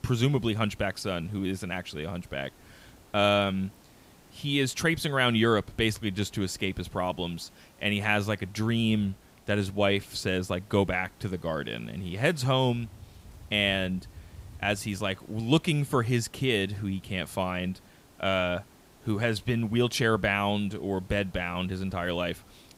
presumably hunchback son, who isn't actually a hunchback, um, he is traipsing around Europe basically just to escape his problems. And he has like a dream that his wife says, like, "Go back to the garden," and he heads home, and as he's like looking for his kid who he can't find uh who has been wheelchair bound or bed bound his entire life